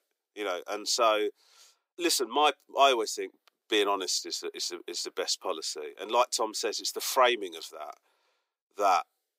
you know and so listen my I always think being honest is is is the best policy, and like Tom says it's the framing of that that